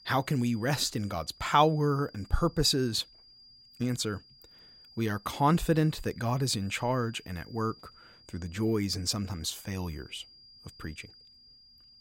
How can we rest in God's power and purposes? Answer We are confident that God is in charge and at work through the joys and sometimes failures of preaching.